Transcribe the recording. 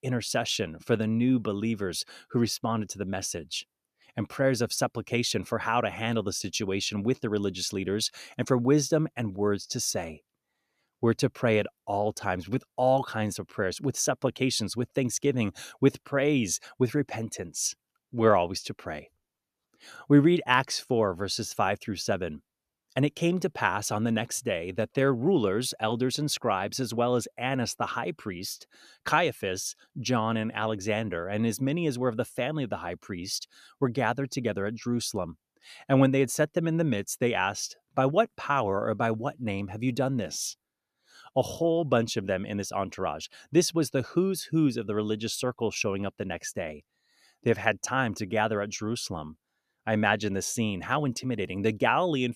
intercession for the new believers who responded to the message. And prayers of supplication for how to handle the situation with the religious leaders and for wisdom and words to say. We're to pray at all times with all kinds of prayers, with supplications, with thanksgiving, with praise, with repentance. We're always to pray. We read Acts 4, verses 5 through 7. And it came to pass on the next day that their rulers, elders and scribes, as well as Annas the high priest, Caiaphas, John, and Alexander, and as many as were of the family of the high priest, were gathered together at Jerusalem. And when they had set them in the midst, they asked, By what power or by what name have you done this? A whole bunch of them in this entourage, this was the who's who's of the religious circle, showing up the next day. They have had time to gather at Jerusalem. I imagine the scene, how intimidating. The Galilean